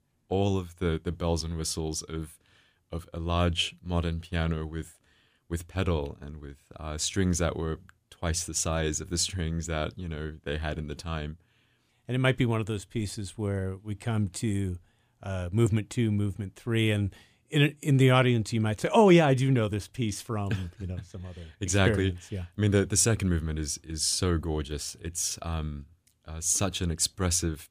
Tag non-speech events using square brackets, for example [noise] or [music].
all of the, the bells and whistles of of a large modern piano with with pedal and with uh, strings that were twice the size of the strings that you know they had in the time and it might be one of those pieces where we come to uh, movement two movement three and in, in the audience, you might say, "Oh yeah, I do know this piece from you know, some other [laughs] exactly." Yeah. I mean the, the second movement is is so gorgeous. It's um, uh, such an expressive